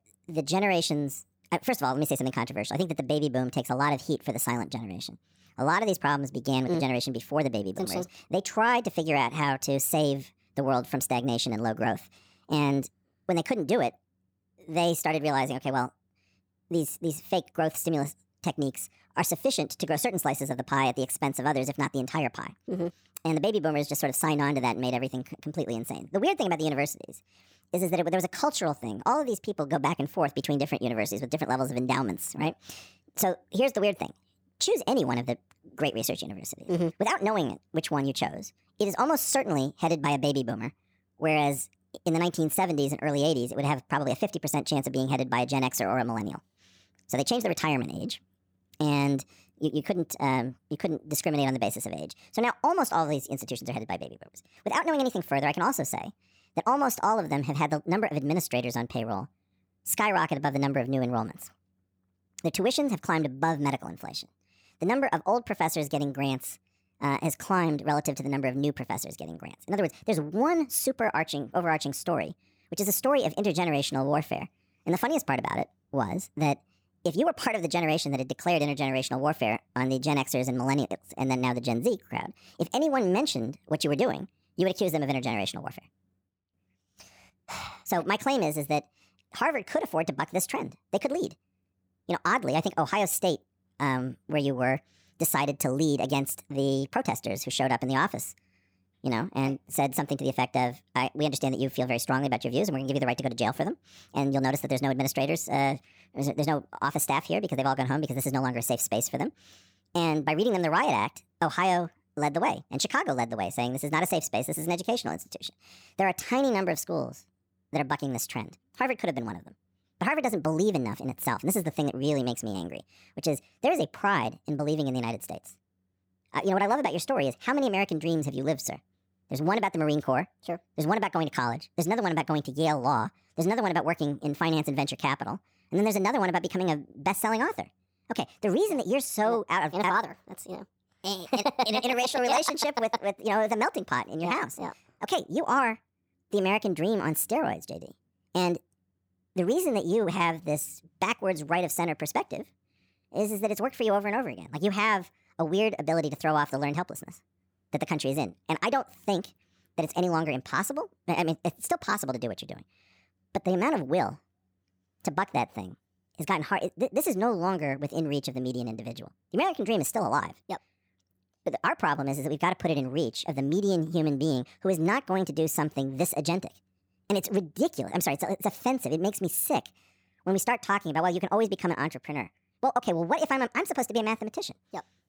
the generations. Uh, first of all, let me say something controversial. I think that the baby boom takes a lot of heat for the Silent Generation. A lot of these problems began with mm. the generation before the baby boomers. They tried to figure out how to save the world from stagnation and low growth. And when they couldn't do it, they started realizing, okay, well, these these fake growth stimulus techniques are sufficient to grow certain slices of the pie at the expense of others, if not the entire pie. Mm-hmm and the baby boomers just sort of signed on to that and made everything c- completely insane. The weird thing about the universities is is that it, there was a cultural thing, all of these people go back and forth between different universities with different levels of endowments, right? So, here's the weird thing. Choose any one of the great research universities. Mm-hmm. Without knowing which one you chose, it is almost certainly headed by a baby boomer whereas in the 1970s and early 80s it would have probably a 50% chance of being headed by a gen xer or a millennial so they changed the retirement age and you, you, couldn't, um, you couldn't discriminate on the basis of age so now almost all of these institutions are headed by baby boomers without knowing anything further i can also say that almost all of them have had the number of administrators on payroll skyrocket above the number of new enrollments. Their tuitions have climbed above medical inflation. The number of old professors getting grants uh, has climbed relative to the number of new professors getting grants. In other words, there's one superarching, overarching story, which is a story of intergenerational warfare. And the funniest part about it was that if you were part of the generation that had declared intergenerational warfare on the Gen Xers and Millennials, and then now the Gen Z crowd, if anyone mentioned what you were doing, you would accuse them of intergenerational warfare. So my claim is is that Harvard could afford to buck this trend; they could lead. You know, oddly, I think Ohio State, um, where you were decided to lead against the protesters who showed up in the office, you know, and right. said something to the effect of I we understand that you feel very strongly about your views and we're going to give you the right to go to jail for them. And you'll notice that there's no administrators uh, there's, there's no office staff here because they've all gone home because this is no longer a safe space for them. And by reading them the Riot act, Ohio, led the way and Chicago led the way saying this is not a safe space this is an educational institution there are a tiny number of schools that are bucking this trend Harvard could have been one of them but Harvard doesn't believe enough in itself and this is the thing that really makes me angry which is there is a pride in believing in the United States uh, you know what i love about your story is how many american dreams have you lived sir there's one about the marine corps sure there's one about going to college. There's another one about going to Yale law. There's another one about working in finance and venture capital. And then there's another one about becoming a best-selling author. Okay. The reason that you're so a, out of and a out, father. That's, you know. In an interracial relationship yeah. with with you know the melting pot in your yeah. house. Yeah. Okay. You are the American dream on steroids, JD. And the reason that you have this backwards right of center perspective is is that it's worked for you over and over again like you have a weird ability to throw off the learned helplessness that the country is in and i don't think that it's any longer impossible i mean it's still possible to do what you're doing but the amount of will to buck that thing has gotten hard. This is no longer within reach of the median individual. The American dream is still alive. Yep. But the, our problem is is that we've got to put it in reach of the median human being who is not going to do something this agentic, and it's ridiculous. I'm sorry. It's it's offensive. It makes me sick when we start talking about. Well, you can always become an entrepreneur. Well, okay. Well, what if I'm a, I'm supposed to be a mathematician?